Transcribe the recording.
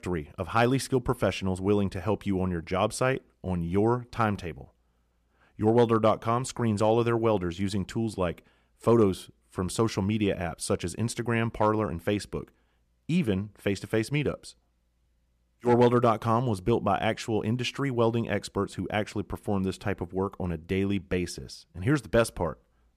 of highly skilled professionals willing to help you on your job site on your timetable. Yourwelder.com screens all of their welders using tools like photos from social media apps such as Instagram, Parlor and Facebook, even face-to-face meetups. YourWelder.com was built by actual industry welding experts who actually perform this type of work on a daily basis. And here's the best part